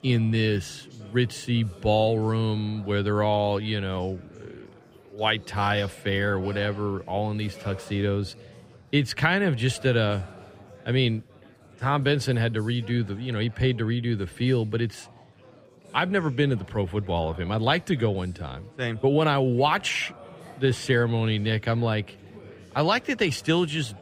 In this ritzy ballroom, where they're all, you know, white tie affair, whatever, all in these tuxedos, it's kind of just at a. I mean, Tom Benson had to redo the, you know, he paid to redo the field, but it's. I've never been to the pro football of him. I'd like to go one time. Same, but when I watch this ceremony, Nick, I'm like, I like that they still just